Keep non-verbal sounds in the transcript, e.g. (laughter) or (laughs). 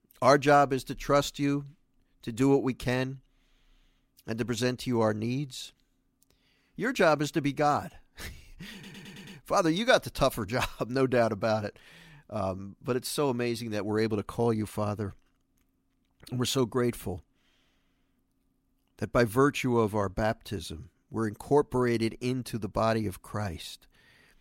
our job is to trust you, to do what we can, and to present to you our needs. Your job is to be God. (laughs) Father, you got the tougher job, no doubt about it. Um, but it's so amazing that we're able to call you, Father. And we're so grateful that by virtue of our baptism, we're incorporated into the body of Christ.